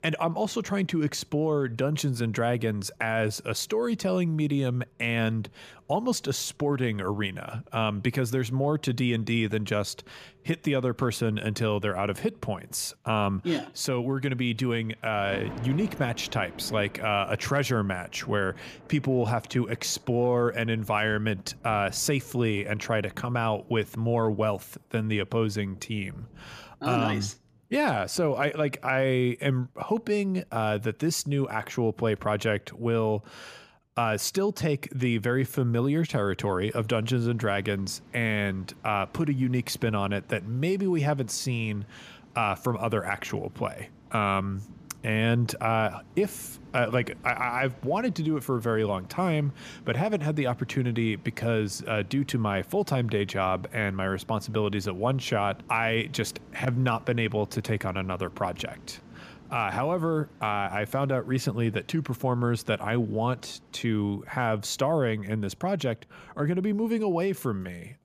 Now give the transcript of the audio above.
And I'm also trying to explore Dungeons and Dragons as a storytelling medium and almost a sporting arena um, because there's more to D&D than just hit the other person until they're out of hit points. Um yeah. so we're going to be doing uh unique match types like uh, a treasure match where people will have to explore an environment uh safely and try to come out with more wealth than the opposing team. Oh, um, nice. Yeah, so I like I am hoping uh that this new actual play project will uh, still take the very familiar territory of Dungeons and Dragons and uh, put a unique spin on it that maybe we haven't seen uh, from other actual play. Um and uh, if uh, like I, I've wanted to do it for a very long time, but haven't had the opportunity because uh, due to my full-time day job and my responsibilities at one shot, I just have not been able to take on another project. Uh, however, uh, I found out recently that two performers that I want to have starring in this project are going to be moving away from me.